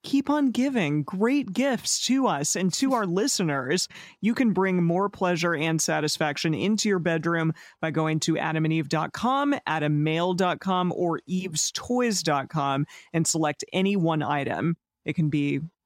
keep on giving great gifts to us and to our listeners you can bring more pleasure and satisfaction into your bedroom by going to AdamandEve.com, adamail.com or evestoys.com and select any one item it can be